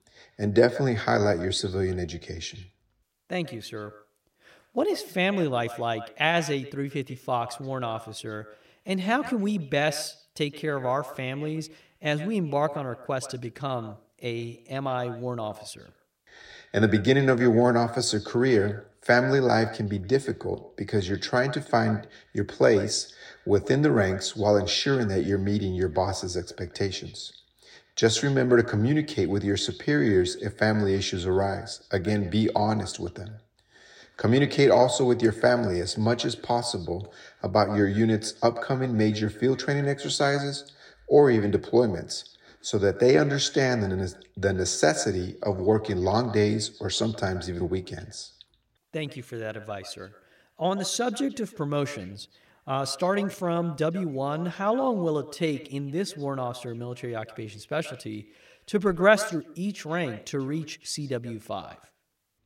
and definitely highlight your civilian education. Thank you, sir. What is family life like as a 350 Fox warrant officer, and how can we best take care of our families as we embark on our quest to become a MI warrant officer? In the beginning of your warrant officer career, family life can be difficult because you're trying to find your place within the ranks while ensuring that you're meeting your boss's expectations. Just remember to communicate with your superiors if family issues arise. Again, be honest with them communicate also with your family as much as possible about your unit's upcoming major field training exercises or even deployments so that they understand the necessity of working long days or sometimes even weekends. thank you for that advice sir on the subject of promotions uh, starting from w1 how long will it take in this warrant officer military occupation specialty to progress through each rank to reach cw5